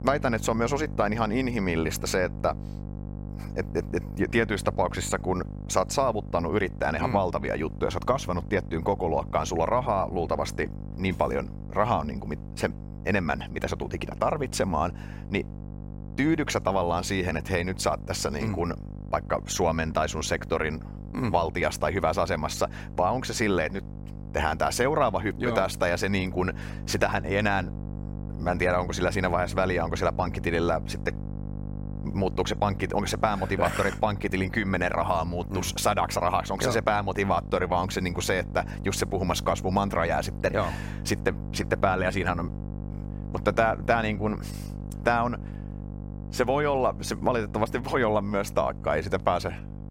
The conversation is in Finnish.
väitän, että se on myös osittain ihan inhimillistä se, että että et, et, tietyissä tapauksissa, kun sä oot saavuttanut yrittäjän ihan mm. valtavia juttuja, sä oot kasvanut tiettyyn kokoluokkaan, sulla rahaa luultavasti niin paljon, rahaa on niin kuin se enemmän, mitä sä tulet ikinä tarvitsemaan, niin tyydyksä tavallaan siihen, että hei nyt sä oot tässä mm. niin kuin, vaikka Suomen tai sun sektorin mm. valtiasta tai hyvässä asemassa, vaan onko se silleen, että nyt tehdään tämä seuraava hyppy Joo. tästä ja se niin kuin sitähän ei enää, mä en tiedä, onko sillä siinä vaiheessa väliä, onko sillä pankkitilillä sitten muuttuuko se pankki, onko se päämotivaattori, että pankkitilin kymmenen rahaa muuttuu sadaksi rahaksi, onko se Joo. se päämotivaattori vai onko se niin se, että just se puhumassa kasvu mantra jää sitten, Joo. sitten, sitten päälle ja siinähän on, mutta tämä, tämä, niin kuin, tämä, on, se voi olla, se valitettavasti voi olla myös taakka, ei sitä pääse,